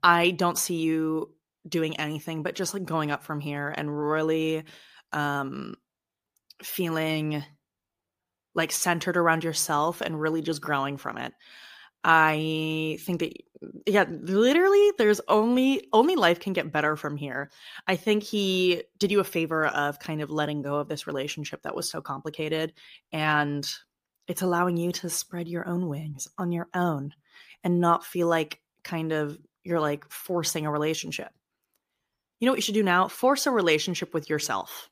I don't see you doing anything but just like going up from here and really, um, feeling like centered around yourself and really just growing from it. I think that yeah literally there's only only life can get better from here. I think he did you a favor of kind of letting go of this relationship that was so complicated and it's allowing you to spread your own wings on your own and not feel like kind of you're like forcing a relationship. You know what you should do now? Force a relationship with yourself.